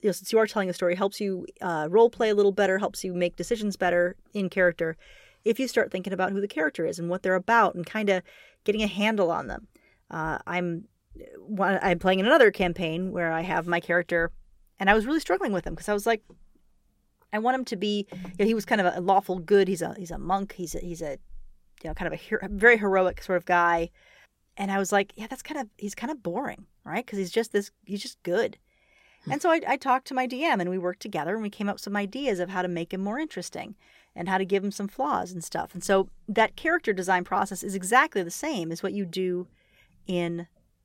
you know, since you are telling a story it helps you uh, role play a little better, helps you make decisions better in character. If you start thinking about who the character is and what they're about and kind of getting a handle on them, uh, I'm I'm playing in another campaign where I have my character, and I was really struggling with him because I was like, I want him to be you know, he was kind of a lawful good. He's a he's a monk. He's a, he's a you know, kind of a hero, very heroic sort of guy. And I was like, yeah, that's kind of he's kind of boring, right? Because he's just this he's just good. and so I, I talked to my DM and we worked together and we came up with some ideas of how to make him more interesting and how to give him some flaws and stuff. And so that character design process is exactly the same as what you do in